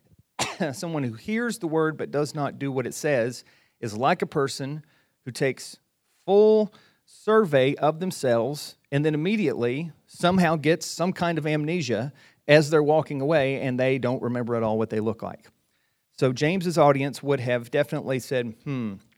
someone who hears the word but does not do what it says is like a person who takes full survey of themselves and then immediately somehow gets some kind of amnesia as they're walking away and they don't remember at all what they look like so James's audience would have definitely said, "Hmm,